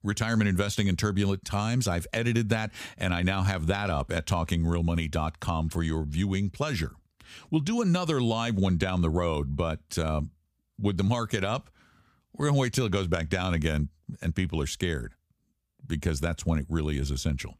Retirement Investing in Turbulent Times. I've edited that and I now have that up at talkingrealmoney.com for your viewing pleasure. We'll do another live one down the road, but uh, with the market up, we're going to wait till it goes back down again and people are scared because that's when it really is essential.